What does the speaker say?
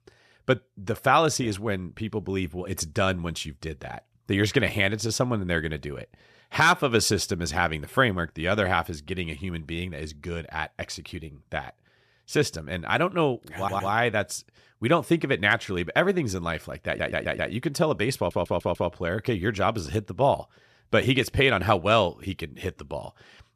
But the fallacy is when people believe well it's done once you've did that that you're just going to hand it to someone and they're going to do it. Half of a system is having the framework, the other half is getting a human being that is good at executing that system. And I don't know why that's we don't think of it naturally, but everything's in life like that. You can tell a baseball player, okay, your job is to hit the ball, but he gets paid on how well he can hit the ball